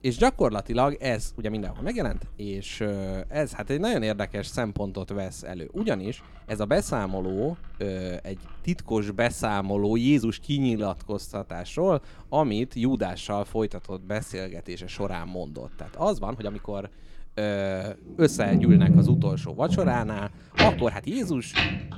és gyakorlatilag ez ugye mindenhol megjelent, és uh, ez hát egy nagyon érdekes szempontot vesz elő. Ugyanis ez a beszámoló egy titkos beszámoló Jézus kinyilatkoztatásról, amit Júdással folytatott beszélgetése során mondott. Tehát az van, hogy amikor összegyűlnek az utolsó vacsoránál, akkor hát Jézus